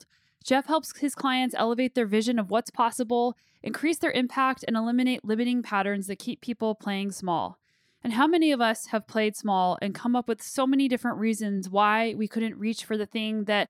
Jeff helps his clients elevate their vision of what's possible, increase their impact, and eliminate limiting patterns that keep people playing small. And how many of us have played small and come up with so many different reasons why we couldn't reach for the thing that